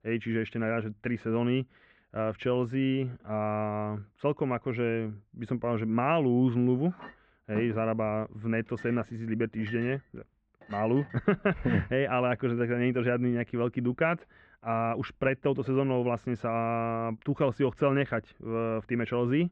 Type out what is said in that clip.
Ej, čiže ešte najviac, že tri sezóny v Chelsea a celkom akože by som povedal, že málu zmluvu, hej, zarába v neto 17 000 liber týždenne, Málo. Mm. ale akože tak nie je to žiadny nejaký veľký dukát a už pred touto sezónou vlastne sa Tuchel si ho chcel nechať v, tíme týme